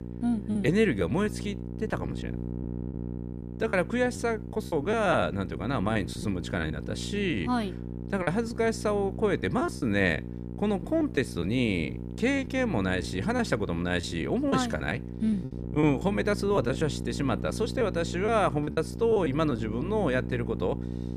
、うんうん、エネルギーが燃え尽きてたかもしれないだから悔しさこそがなんていうかな前に進む力になったし、はいだから恥ずかしさを超えてまずねこのコンテストに経験もないし話したこともないし思うしかない、はいうんうん、褒め立つと私は知ってしまったそして私は褒め立つと今の自分のやってること